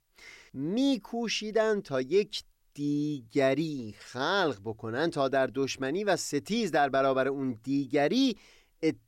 میکوشیدن تا یک دیگری خلق بکنن تا در دشمنی و ستیز در برابر اون دیگری